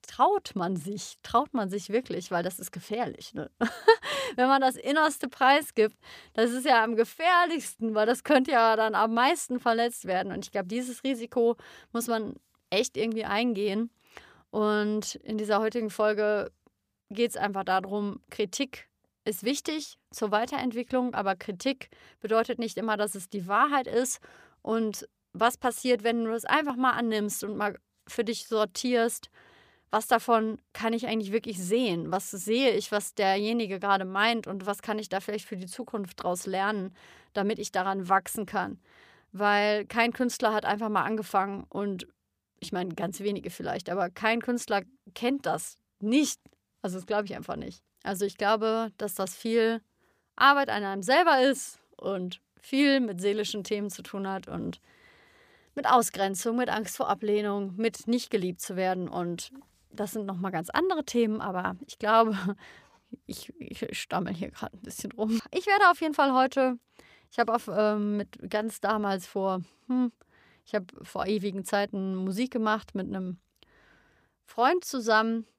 traut man sich, traut man sich wirklich, weil das ist gefährlich. Ne? Wenn man das innerste Preis gibt, das ist ja am gefährlichsten, weil das könnte ja dann am meisten verletzt werden. Und ich glaube, dieses Risiko muss man echt irgendwie eingehen. Und in dieser heutigen Folge geht es einfach darum, Kritik. Ist wichtig zur Weiterentwicklung, aber Kritik bedeutet nicht immer, dass es die Wahrheit ist. Und was passiert, wenn du es einfach mal annimmst und mal für dich sortierst? Was davon kann ich eigentlich wirklich sehen? Was sehe ich, was derjenige gerade meint? Und was kann ich da vielleicht für die Zukunft daraus lernen, damit ich daran wachsen kann? Weil kein Künstler hat einfach mal angefangen und ich meine, ganz wenige vielleicht, aber kein Künstler kennt das nicht. Also, das glaube ich einfach nicht. Also ich glaube, dass das viel Arbeit an einem selber ist und viel mit seelischen Themen zu tun hat und mit Ausgrenzung, mit Angst vor Ablehnung, mit nicht geliebt zu werden. Und das sind nochmal ganz andere Themen, aber ich glaube, ich, ich stammel hier gerade ein bisschen rum. Ich werde auf jeden Fall heute, ich habe auch mit ganz damals vor, hm, ich habe vor ewigen Zeiten Musik gemacht mit einem Freund zusammen.